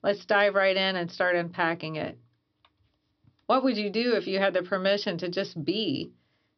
let's dive right in and start unpacking it. What would you do if you had the permission to just be?